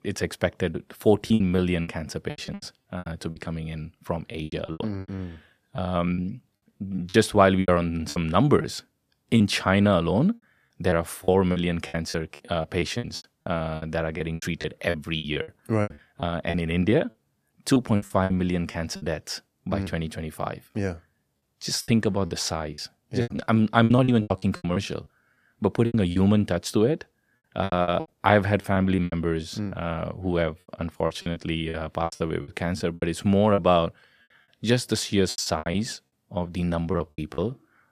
it's expected fourteen million cancer patients uh, to be coming in from Asia alone. Mm-hmm. Um, just while we are on some numbers, in China alone, there are four million cancer uh, patients uh, that are getting treated every year. Right. Uh, and in India, two point five million cancer deaths by twenty twenty five. Yeah. Just think about the size. Just, yeah. I'm, I'm not even talking commercial, but putting a human touch to it. Uh, I've had family members mm. uh, who have unfortunately uh, passed away with cancer, but it's more about just the sheer size of the number of people.